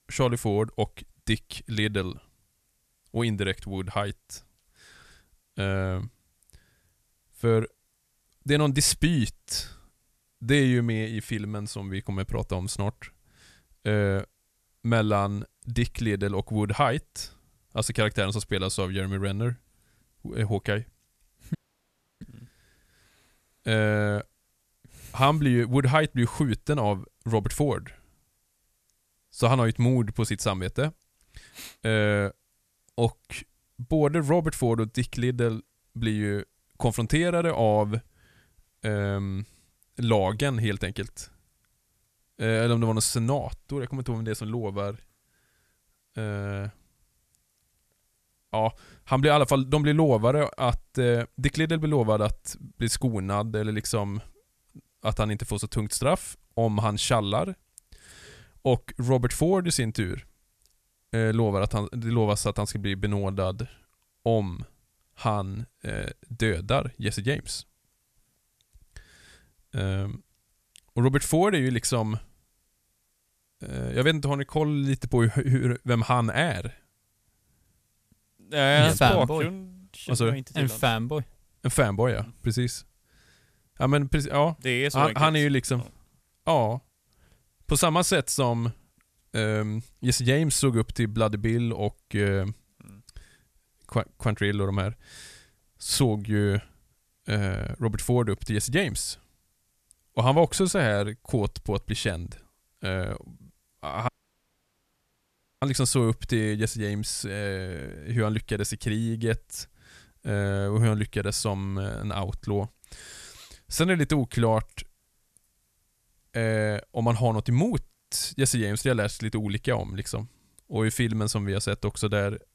Charlie Ford och Dick Liddle. Och indirekt Woodhite. Eh, för det är någon disput Det är ju med i filmen som vi kommer att prata om snart. Eh, mellan Dick Liddle och Woodhite. Alltså karaktären som spelas av Jeremy Renner. Hawkeye. Woodhite blir ju skjuten av Robert Ford. Så han har ju ett mord på sitt samvete. Eh, och Både Robert Ford och Dick Liddell blir ju konfronterade av eh, lagen helt enkelt. Eh, eller om det var någon senator, jag kommer inte ihåg vem det som lovar. Eh, ja, han blir i alla fall lovade att... Eh, Dick Liddell blir lovad att bli skonad, eller liksom att han inte får så tungt straff om han kallar och Robert Ford i sin tur eh, lovar att han, det lovas att han ska bli benådad om han eh, dödar Jesse James. Eh, och Robert Ford är ju liksom.. Eh, jag vet inte, har ni koll lite på hur, hur, vem han är? Ja, fanboy. Så, en fanboy. Mm. En fanboy ja, precis. Ja, men, precis, ja det är han, han är ju liksom.. Ja... På samma sätt som eh, Jesse James såg upp till Bloody Bill och eh, Qu- och de här såg ju eh, Robert Ford upp till Jesse James. Och Han var också så här kåt på att bli känd. Eh, han liksom såg upp till Jesse James eh, hur han lyckades i kriget eh, och hur han lyckades som en outlaw. Sen är det lite oklart eh, om man har något emot Jesse James det har jag läst lite olika om. Liksom. Och i filmen som vi har sett också där,